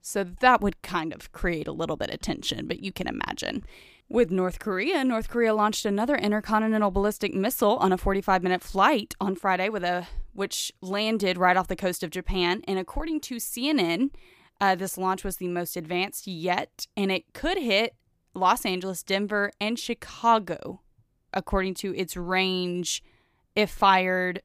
So that would kind of create a little bit of tension, but you can imagine. With North Korea, North Korea launched another intercontinental ballistic missile on a 45-minute flight on Friday with a which landed right off the coast of Japan, and according to CNN, uh, this launch was the most advanced yet, and it could hit los angeles denver and chicago according to its range if fired